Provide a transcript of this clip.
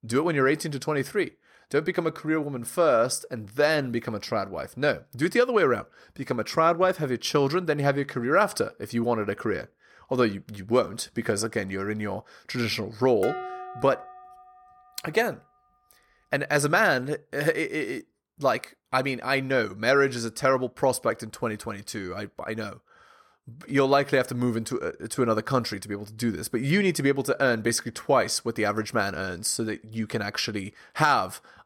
Do it when you're 18 to 23. Don't become a career woman first and then become a trad wife. No, do it the other way around. Become a trad wife, have your children, then you have your career after if you wanted a career. Although you, you won't, because again, you're in your traditional role. But again, and as a man, it, it, like I mean, I know marriage is a terrible prospect in 2022. I, I know you'll likely have to move into uh, to another country to be able to do this. But you need to be able to earn basically twice what the average man earns, so that you can actually have